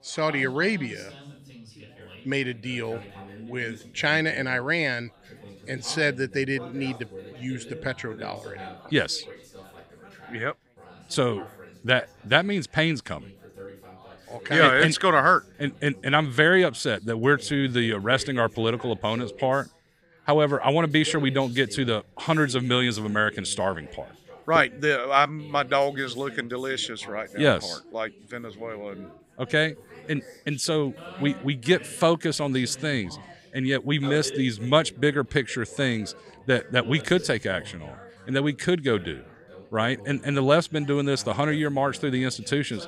Saudi Arabia made a deal with China and Iran. And said that they didn't need to use the petrodollar anymore. Yes. Yep. So that that means pain's coming. Okay. Yeah, and, it's and, going to hurt. And, and and I'm very upset that we're to the arresting our political opponents part. However, I want to be sure we don't get to the hundreds of millions of Americans starving part. Right. But, the I'm my dog is looking delicious right now. Yes. Part, like Venezuela. Okay. And and so. We, we get focused on these things, and yet we miss these much bigger picture things that that we could take action on and that we could go do, right? And and the left's been doing this the hundred year march through the institutions.